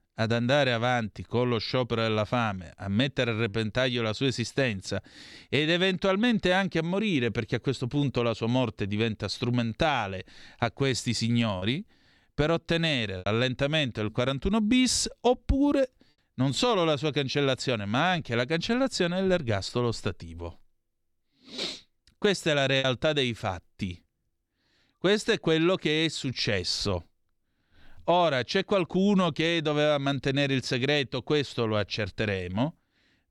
ad andare avanti con lo sciopero della fame, a mettere a repentaglio la sua esistenza ed eventualmente anche a morire perché a questo punto la sua morte diventa strumentale a questi signori per ottenere l'allentamento del 41 bis oppure... Non solo la sua cancellazione, ma anche la cancellazione dell'ergastolo stativo, questa è la realtà dei fatti. Questo è quello che è successo ora, c'è qualcuno che doveva mantenere il segreto, questo lo accerteremo,